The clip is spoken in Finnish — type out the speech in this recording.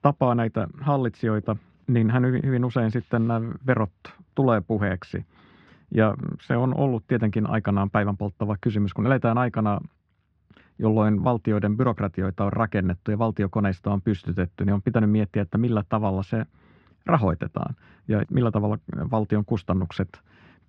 tapaa näitä hallitsijoita, niin hän hyvin usein sitten nämä verot tulee puheeksi. Ja se on ollut tietenkin aikanaan päivän polttava kysymys, kun eletään aikana, jolloin valtioiden byrokratioita on rakennettu ja valtiokoneista on pystytetty, niin on pitänyt miettiä, että millä tavalla se rahoitetaan ja millä tavalla valtion kustannukset